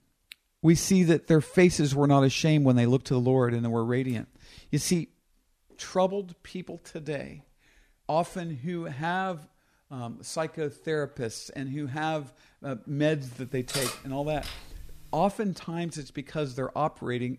we see that their faces were not ashamed when they looked to the lord and they were radiant. you see, troubled people today, often who have um, psychotherapists and who have uh, meds that they take and all that, oftentimes it's because they're operating